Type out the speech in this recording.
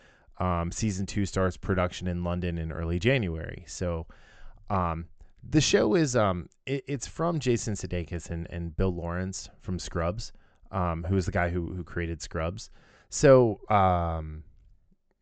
um, season two starts production in London in early January. So um, the show is um it, it's from Jason Sudeikis and, and Bill Lawrence from Scrubs, um, who is the guy who who created Scrubs. So um